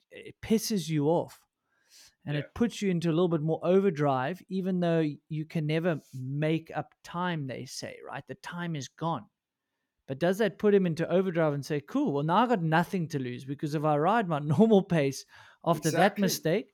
it pisses you off. And yeah. it puts you into a little bit more overdrive, even though you can never make up time, they say, right? The time is gone. But does that put him into overdrive and say, cool, well, now I've got nothing to lose? Because if I ride my normal pace after exactly. that mistake,